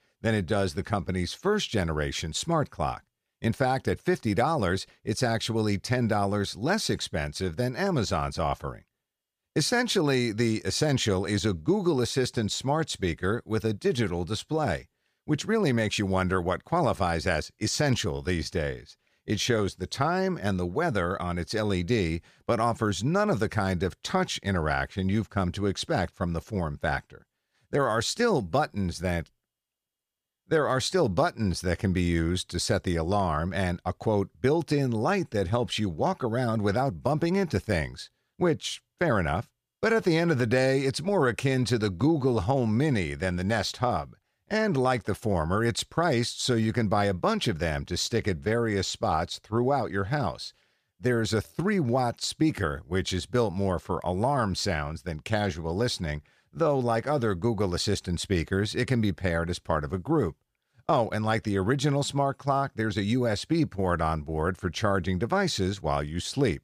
than it does the company's first generation Smart Clock. In fact, at $50, it's actually $10 less expensive than Amazon's offering. Essentially the Essential is a Google Assistant smart speaker with a digital display which really makes you wonder what qualifies as essential these days. It shows the time and the weather on its LED but offers none of the kind of touch interaction you've come to expect from the form factor. There are still buttons that there are still buttons that can be used to set the alarm and a quote built-in light that helps you walk around without bumping into things which Fair enough. But at the end of the day, it's more akin to the Google Home Mini than the Nest Hub. And like the former, it's priced so you can buy a bunch of them to stick at various spots throughout your house. There's a 3 watt speaker, which is built more for alarm sounds than casual listening, though, like other Google Assistant speakers, it can be paired as part of a group. Oh, and like the original smart clock, there's a USB port on board for charging devices while you sleep.